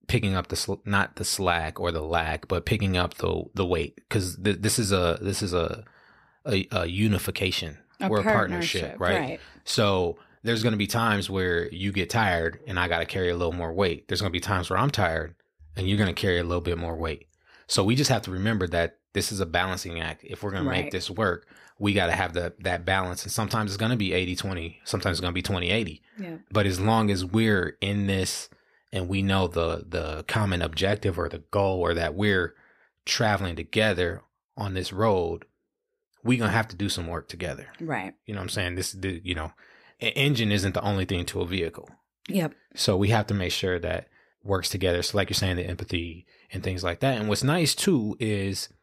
picking up the sl- not the slack or the lack but picking up the the weight cuz th- this is a this is a, a, a unification or a, a partnership right, right. so there's going to be times where you get tired and i got to carry a little more weight there's going to be times where i'm tired and you're going to carry a little bit more weight so we just have to remember that this is a balancing act if we're going right. to make this work we got to have that that balance and sometimes it's going to be 80 20 sometimes it's going to be 20 yeah. 80 but as long as we're in this and we know the the common objective or the goal, or that we're traveling together on this road, we're going to have to do some work together. Right. You know what I'm saying? This, the, you know, an engine isn't the only thing to a vehicle. Yep. So we have to make sure that works together. So, like you're saying, the empathy and things like that. And what's nice too is